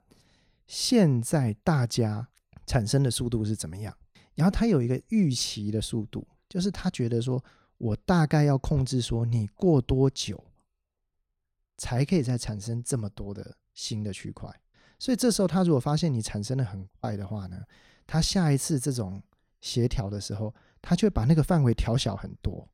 现在大家产生的速度是怎么样，然后他有一个预期的速度，就是他觉得说，我大概要控制说，你过多久才可以再产生这么多的新的区块。所以这时候，他如果发现你产生的很快的话呢，他下一次这种协调的时候，他就会把那个范围调小很多